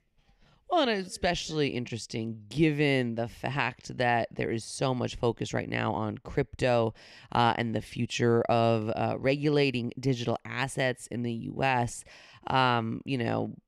well, and especially interesting, given the fact that there is so much focus right now on crypto uh, and the future of uh, regulating digital assets in the U.S., um, you know,